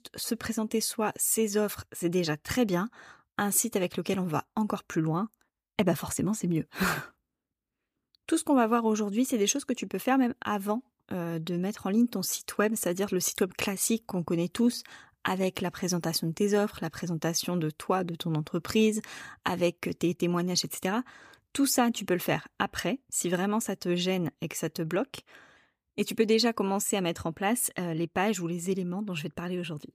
se présenter soi, ses offres, c'est déjà très bien. Un site avec lequel on va encore plus loin, eh ben, forcément, c'est mieux. tout ce qu'on va voir aujourd'hui, c'est des choses que tu peux faire même avant. Euh, de mettre en ligne ton site web, c'est-à-dire le site web classique qu'on connaît tous, avec la présentation de tes offres, la présentation de toi, de ton entreprise, avec tes témoignages, etc. Tout ça, tu peux le faire après, si vraiment ça te gêne et que ça te bloque. Et tu peux déjà commencer à mettre en place euh, les pages ou les éléments dont je vais te parler aujourd'hui.